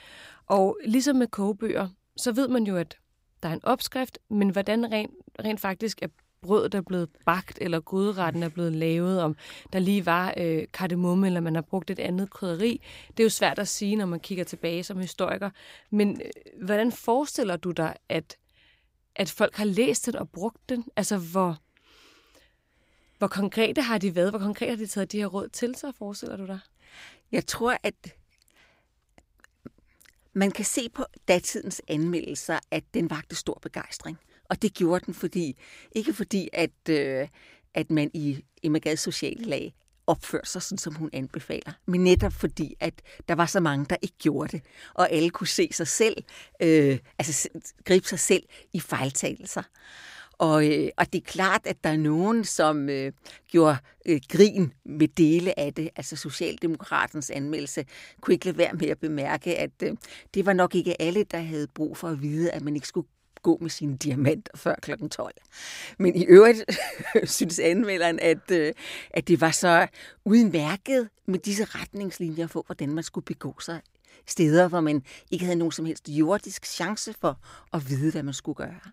Og ligesom med kogebøger, så ved man jo, at der er en opskrift, men hvordan rent, rent faktisk er brød der er blevet bagt, eller gryderetten er blevet lavet, om der lige var kardemomme, øh, eller man har brugt et andet krydderi. Det er jo svært at sige, når man kigger tilbage som historiker. Men øh, hvordan forestiller du dig, at, at folk har læst den og brugt den? Altså, hvor... Hvor konkrete har de været? Hvor konkret har de taget de her råd til sig, forestiller du dig? Jeg tror, at man kan se på datidens anmeldelser, at den vagte stor begejstring. Og det gjorde den, fordi, ikke fordi, at, øh, at man i Emma sociale lag opførte sig, sådan som hun anbefaler. Men netop fordi, at der var så mange, der ikke gjorde det. Og alle kunne se sig selv, øh, altså, gribe sig selv i fejltagelser. Og, og det er klart, at der er nogen, som øh, gjorde øh, grin med dele af det. Altså Socialdemokratens anmeldelse kunne ikke lade være med at bemærke, at øh, det var nok ikke alle, der havde brug for at vide, at man ikke skulle gå med sine diamanter før kl. 12. Men i øvrigt synes anmelderen, at, øh, at det var så uden med disse retningslinjer for, hvordan man skulle begå sig steder, hvor man ikke havde nogen som helst juridisk chance for at vide, hvad man skulle gøre.